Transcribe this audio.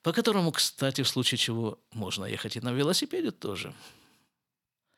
по которому, кстати, в случае чего можно ехать и на велосипеде тоже.